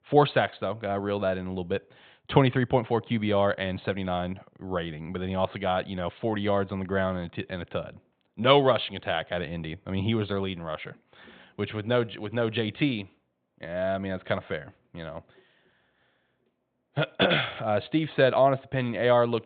four sacks, though. Gotta reel that in a little bit. 23.4 QBR and 79 rating. But then he also got, you know, 40 yards on the ground and a, t- and a TUD. No rushing attack out of Indy. I mean, he was their leading rusher, which with no, with no JT, yeah, I mean, that's kind of fair, you know. uh, Steve said, honest opinion, AR